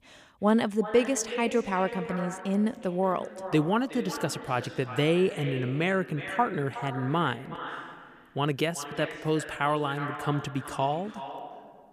one of the biggest hydropower companies in the world. They wanted to discuss a project that they and an American partner had in mind. Want to guess what that proposed power line would come to be called?